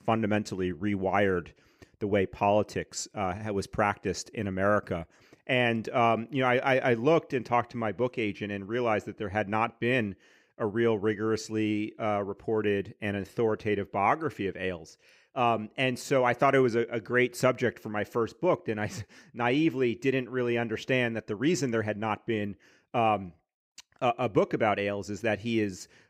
fundamentally rewired the way politics uh, was practiced in america. and, um, you know, I, I looked and talked to my book agent and realized that there had not been, a real rigorously uh, reported and authoritative biography of Ailes, um, and so I thought it was a, a great subject for my first book, and I naively didn't really understand that the reason there had not been. Um, a book about Ailes is that he is